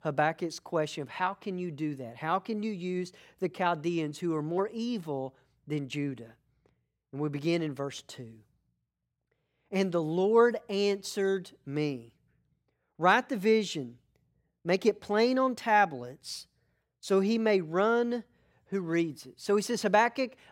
Habakkuk's question of how can you do that? How can you use the Chaldeans who are more evil than Judah? And we begin in verse 2. And the Lord answered me Write the vision, make it plain on tablets, so He may run. Who reads it. So he says, Habakkuk,